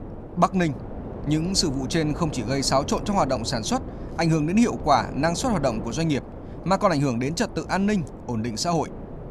Bắc Ninh, những sự vụ trên không chỉ gây xáo trộn trong hoạt động sản xuất, ảnh hưởng đến hiệu quả năng suất hoạt động của doanh nghiệp mà còn ảnh hưởng đến trật tự an ninh, ổn định xã hội.